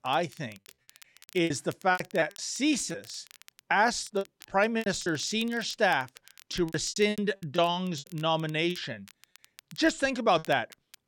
I think, is the fact that CSIS asked the Prime Minister's senior staff to rescind dong's nomination just think about that